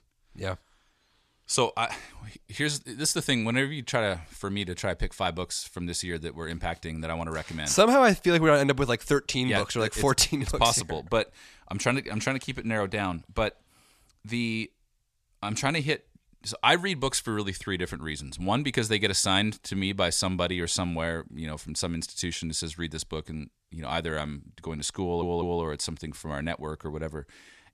yeah so I here's this is the thing whenever you try to for me to try to pick 5 books from this year that were impacting that I want to recommend somehow I feel like we're going to end up with like 13 yeah, books it, or like it's 14 it's books it's possible here. but I'm trying to I'm trying to keep it narrowed down but the I'm trying to hit so I read books for really three different reasons one because they get assigned to me by somebody or somewhere you know from some institution that says read this book and you know either I'm going to school or it's something from our network or whatever